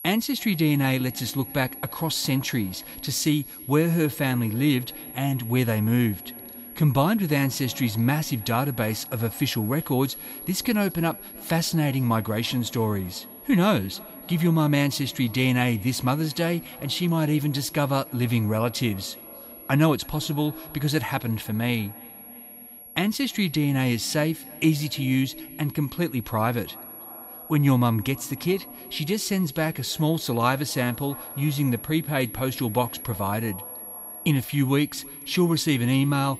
Ancestry DNA lets us look back across centuries to see where her family lived and where they moved. Combined with Ancestry's massive database of official records, this can open up fascinating migration stories. Who knows? Give your mum Ancestry DNA this Mother's Day and she might even discover living relatives. I know it's possible because it happened for me. Ancestry DNA is safe, easy to use, and completely private. When your mum gets the kit, she just sends back a small saliva sample using the prepaid postal box provided in a few weeks she'll receive an email